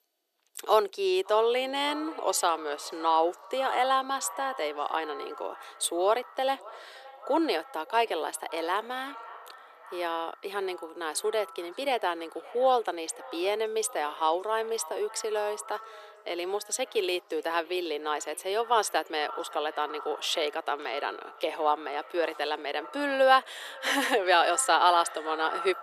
On kiitollinen, osaa myös nauttia elämästä, et ei vaan aina niinku suorittele. Kunnioittaa kaikenlaista elämää, ja ihan niin kuin nämä sudetkin, niin pidetään niin kuin huolta niistä pienemmistä ja hauraimmista yksilöistä. Eli minusta sekin liittyy tähän että Se ei ole vain sitä, että me uskalletaan niin seikata meidän kehoamme ja pyöritellä meidän pyllyä ja jossain alastomona